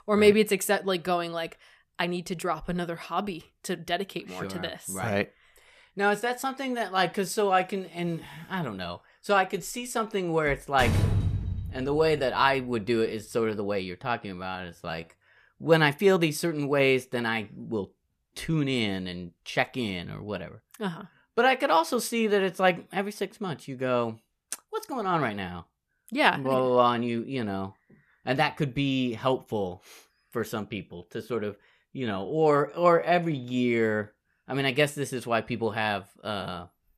or maybe right. it's accept like going like i need to drop another hobby to dedicate more sure, to this right. right now is that something that like because so i can and i don't know so i could see something where it's like and the way that i would do it is sort of the way you're talking about is it. like when i feel these certain ways then i will tune in and check in or whatever uh-huh. but i could also see that it's like every six months you go what's going on right now yeah roll on you, you know, and that could be helpful for some people to sort of you know or or every year, I mean, I guess this is why people have uh,